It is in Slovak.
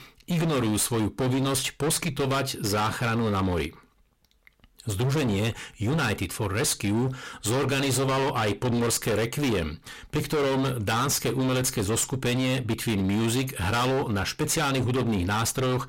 ignorujú svoju povinnosť poskytovať záchranu na mori. Združenie United for Rescue zorganizovalo aj podmorské requiem, pri ktorom dánske umelecké zoskupenie Between Music hralo na špeciálnych hudobných nástrojoch